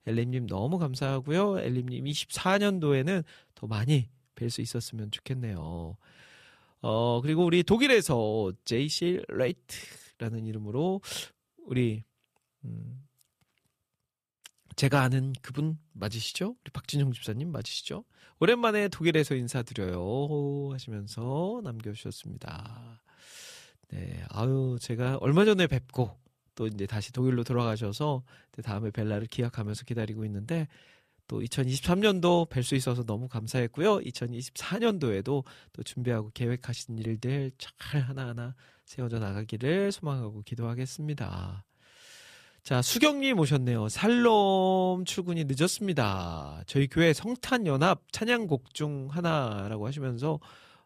엘림님 너무 감사하고요. 엘림님 24년도에는 더 많이 뵐수 있었으면 좋겠네요. 어 그리고 우리 독일에서 제이실 라이트라는 이름으로 우리 음 제가 아는 그분 맞으시죠? 우리 박진영 집사님 맞으시죠? 오랜만에 독일에서 인사드려요 하시면서 남겨주셨습니다. 네 아유 제가 얼마 전에 뵙고 또 이제 다시 독일로 돌아가셔서 다음에 벨라를 기약하면서 기다리고 있는데. 또 2023년도 뵐수 있어서 너무 감사했고요. 2024년도에도 또 준비하고 계획하신 일들 잘 하나하나 세워져 나가기를 소망하고 기도하겠습니다. 자, 수경님 오셨네요. 살롬 출근이 늦었습니다. 저희 교회 성탄연합 찬양곡 중 하나라고 하시면서